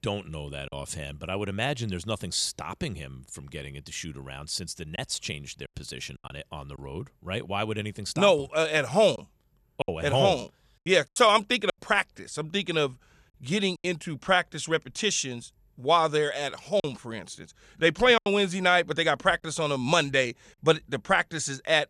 don't know that offhand, but I would imagine there's nothing stopping him from getting into shoot around since the Nets changed their position on it on the road, right? Why would anything stop No, him? Uh, at home. Oh, at at home. home, yeah. So I'm thinking of practice. I'm thinking of getting into practice repetitions while they're at home. For instance, they play on a Wednesday night, but they got practice on a Monday. But the practice is at